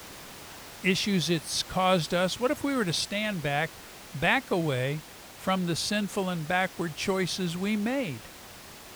issues it's caused us? What if we were to stand back, back away from the sinful and backward choices we made?